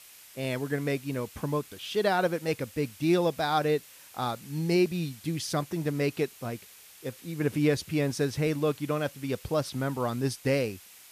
and we're gonna make, you know, promote the shit out of it, make a big deal about it, uh, maybe do something to make it like if, even if ESPN says, hey, look, you don't have to be a plus member on this day